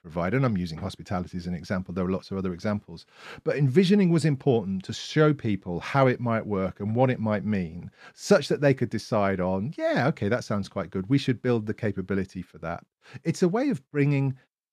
And I'm using hospitality as an example. There are lots of other examples. But envisioning was important to show people how it might work and what it might mean, such that they could decide on, yeah, OK, that sounds quite good. We should build the capability for that. It's a way of bringing